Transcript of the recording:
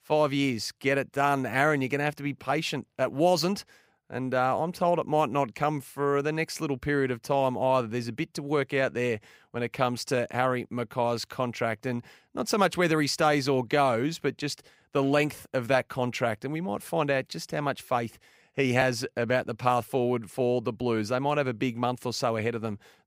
Five years. Get it done. Aaron, you're gonna have to be patient. It wasn't. And uh, I'm told it might not come for the next little period of time either. There's a bit to work out there when it comes to Harry Mackay's contract. And not so much whether he stays or goes, but just the length of that contract. And we might find out just how much faith. He has about the path forward for the Blues. They might have a big month or so ahead of them.